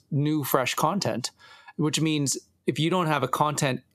new fresh content, which means if you don't have a content